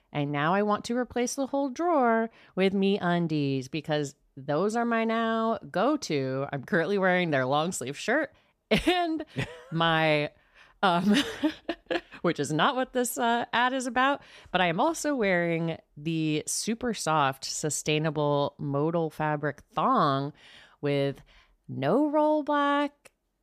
and now i want to replace the whole drawer with me undies because those are my now go-to i'm currently wearing their long-sleeve shirt and my Um, which is not what this uh, ad is about, but I am also wearing the super soft sustainable modal fabric thong with no roll black